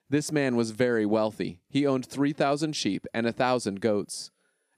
This man was very wealthy. He owned three thousand sheep and a thousand goats.